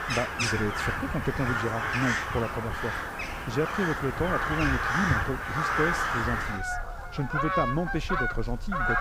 bah vous allez être surpris quand quelqu'un vous dira non pour la première fois. J'ai appris avec le temps à trouver un équilibre entre justesse et gentillesse. Je ne pouvais pas m'empêcher d'être gentil,